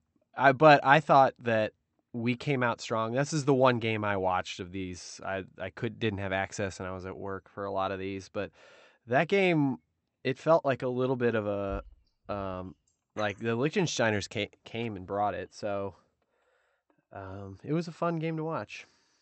I but I thought that we came out strong. This is the one game I watched of these. I I could didn't have access, and I was at work for a lot of these. But that game, it felt like a little bit of a, um, like the Liechtensteiners came came and brought it. So, um, it was a fun game to watch.